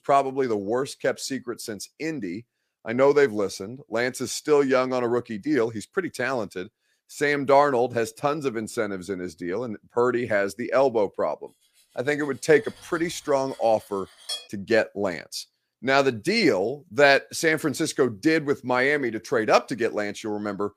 probably the worst kept secret since Indy. I know they've listened. Lance is still young on a rookie deal, he's pretty talented. Sam Darnold has tons of incentives in his deal, and Purdy has the elbow problem. I think it would take a pretty strong offer to get Lance. Now, the deal that San Francisco did with Miami to trade up to get Lance, you'll remember,